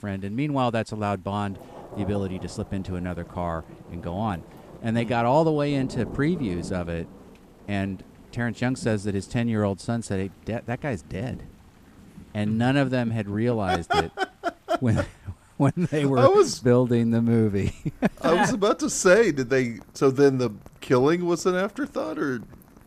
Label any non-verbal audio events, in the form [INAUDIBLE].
And meanwhile, that's allowed Bond the ability to slip into another car and go on. And they got all the way into previews of it. And Terrence Young says that his ten-year-old son said, "Hey, de- that guy's dead," and none of them had realized it [LAUGHS] when when they were was, building the movie. [LAUGHS] I was about to say, did they? So then, the killing was an afterthought, or